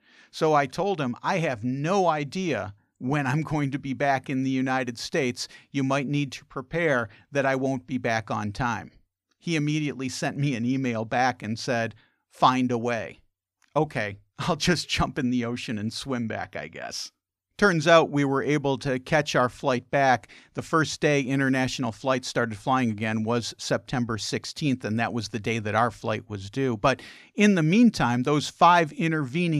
So I told him, I have no idea when I'm going to be back in the United States. You might need to prepare that I won't be back on time. He immediately sent me an email back and said, Find a way. Okay, I'll just jump in the ocean and swim back, I guess turns out we were able to catch our flight back the first day international flights started flying again was september 16th and that was the day that our flight was due but in the meantime those five